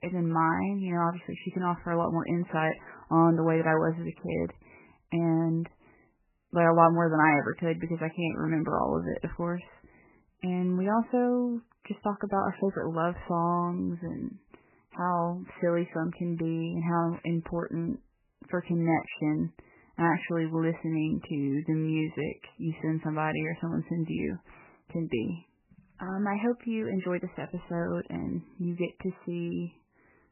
and then mine. You know, obviously she can offer a lot more insight on the way that I was as a kid and like a lot more than I ever could because I can't remember all of it, of course. And we also just talk about our favorite love songs and how silly some can be and how important. For connection, actually listening to the music you send somebody or someone sends you, can be. Um, I hope you enjoyed this episode and you get to see